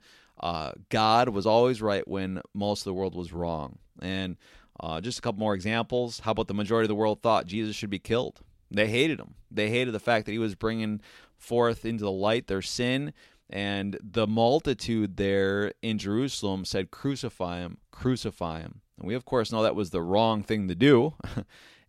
Uh, God was always right when most of the world was wrong. And uh, just a couple more examples. How about the majority of the world thought Jesus should be killed? They hated him. They hated the fact that he was bringing forth into the light their sin. And the multitude there in Jerusalem said, Crucify him, crucify him. And we, of course, know that was the wrong thing to do.